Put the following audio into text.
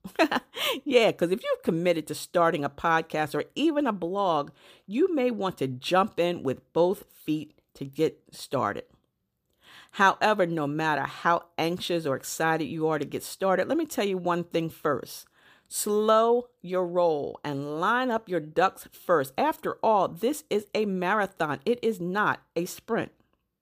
yeah, because if you've committed to starting a podcast or even a blog, you may want to jump in with both feet to get started. However, no matter how anxious or excited you are to get started, let me tell you one thing first slow your roll and line up your ducks first after all this is a marathon it is not a sprint